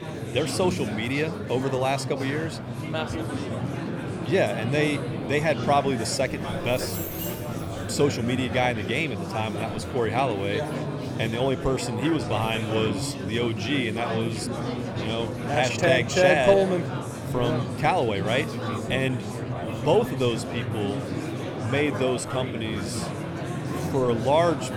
their social media over the last couple of years massively improved yeah and they they had probably the second best social media guy in the game at the time and that was corey holloway yeah. and the only person he was behind was the og and that was you know hashtag, hashtag chad coleman from yeah. Callaway, right and both of those people made those companies for a large